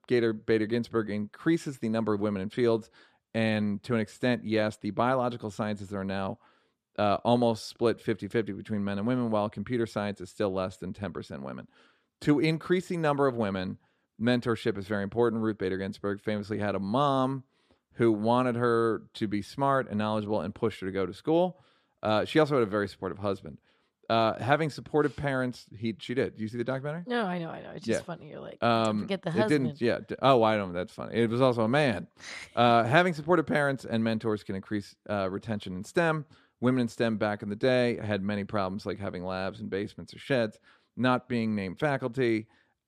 Gator Bader Ginsburg increases the number of women in fields, and to an extent, yes. The biological sciences are now. Uh, almost split 50-50 between men and women, while computer science is still less than ten percent women. To increase the number of women, mentorship is very important. Ruth Bader Ginsburg famously had a mom who wanted her to be smart and knowledgeable and pushed her to go to school. Uh, she also had a very supportive husband. Uh, having supportive parents, he she did. you see the documentary? No, I know, I know. It's just yeah. funny. You're like, forget um, the husband. It didn't, yeah. Oh, I do know. That's funny. It was also a man. Uh, having supportive parents and mentors can increase uh, retention in STEM. Women in STEM back in the day had many problems, like having labs in basements or sheds, not being named faculty,